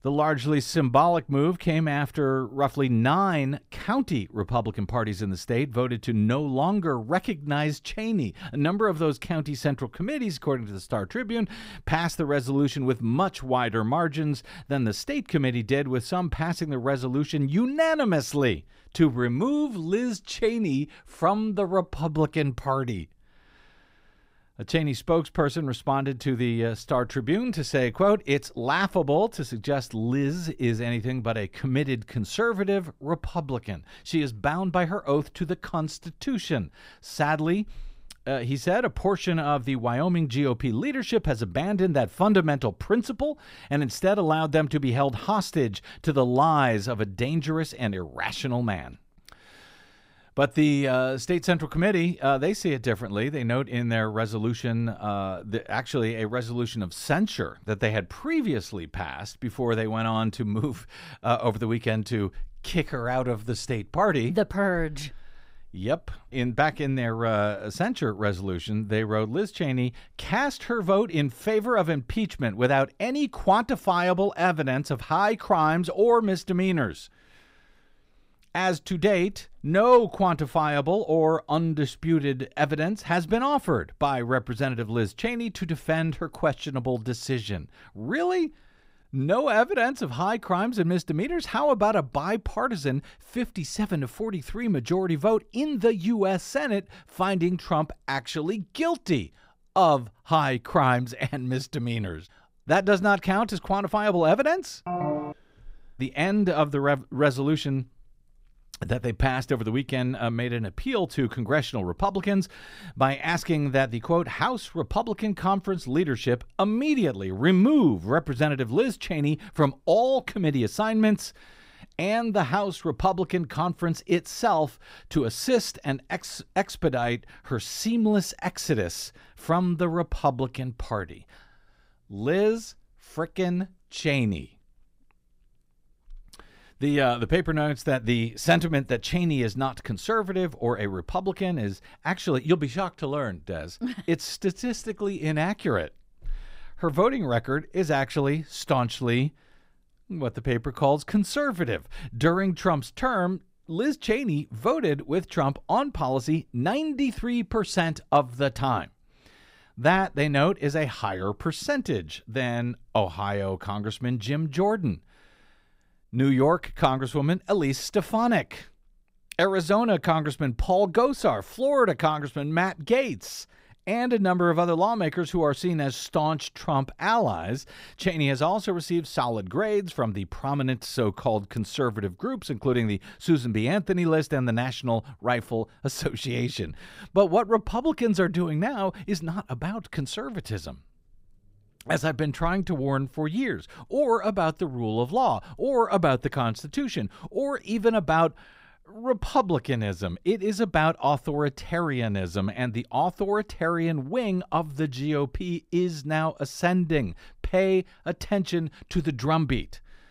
The largely symbolic move came after roughly nine county Republican parties in the state voted to no longer recognize Cheney. A number of those county central committees, according to the Star Tribune, passed the resolution with much wider margins than the state committee did, with some passing the resolution unanimously to remove Liz Cheney from the Republican Party. A Cheney spokesperson responded to the uh, Star Tribune to say, "Quote: It's laughable to suggest Liz is anything but a committed conservative Republican. She is bound by her oath to the Constitution. Sadly, uh, he said, a portion of the Wyoming GOP leadership has abandoned that fundamental principle and instead allowed them to be held hostage to the lies of a dangerous and irrational man." But the uh, State Central Committee, uh, they see it differently. They note in their resolution, uh, the, actually, a resolution of censure that they had previously passed before they went on to move uh, over the weekend to kick her out of the state party. The purge. Yep. In, back in their uh, censure resolution, they wrote Liz Cheney cast her vote in favor of impeachment without any quantifiable evidence of high crimes or misdemeanors. As to date, no quantifiable or undisputed evidence has been offered by Representative Liz Cheney to defend her questionable decision. Really? No evidence of high crimes and misdemeanors? How about a bipartisan 57 to 43 majority vote in the U.S. Senate finding Trump actually guilty of high crimes and misdemeanors? That does not count as quantifiable evidence. The end of the rev- resolution. That they passed over the weekend uh, made an appeal to congressional Republicans by asking that the quote House Republican Conference leadership immediately remove Representative Liz Cheney from all committee assignments, and the House Republican Conference itself to assist and ex- expedite her seamless exodus from the Republican Party. Liz, frickin' Cheney. The, uh, the paper notes that the sentiment that Cheney is not conservative or a Republican is actually, you'll be shocked to learn, Des, it's statistically inaccurate. Her voting record is actually staunchly what the paper calls conservative. During Trump's term, Liz Cheney voted with Trump on policy 93% of the time. That, they note, is a higher percentage than Ohio Congressman Jim Jordan. New York Congresswoman Elise Stefanik, Arizona Congressman Paul Gosar, Florida Congressman Matt Gates, and a number of other lawmakers who are seen as staunch Trump allies, Cheney has also received solid grades from the prominent so-called conservative groups including the Susan B Anthony List and the National Rifle Association. But what Republicans are doing now is not about conservatism. As I've been trying to warn for years, or about the rule of law, or about the Constitution, or even about republicanism. It is about authoritarianism, and the authoritarian wing of the GOP is now ascending. Pay attention to the drumbeat